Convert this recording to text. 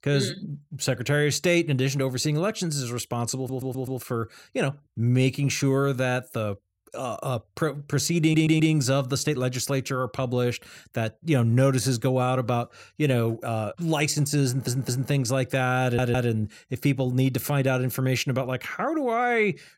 mm-hmm. Secretary of State in addition to overseeing elections is responsible for you know making sure that the uh uh pr- proceedings of the state legislature are published that you know notices go out about you know uh licenses and things like that and if people need to find out information about like how do i